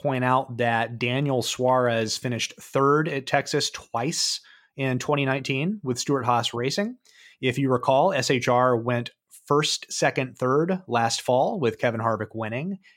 out that Daniel Suarez finished third at Texas twice in 2019 with Stuart Haas Racing. If you recall, SHR went first, second, third last fall with Kevin Harvick winning